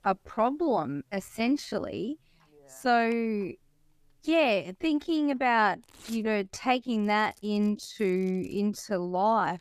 a problem essentially. Yeah. So, yeah, thinking about, you know, taking that into into